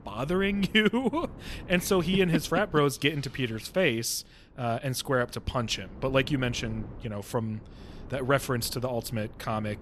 bothering you and so he and his frat bros get into peter's face uh, and square up to punch him but like you mentioned you know from that reference to the ultimate